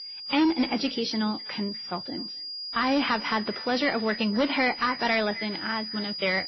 and an educational consultant. I have had the pleasure of working with her at Better Lesson as one of their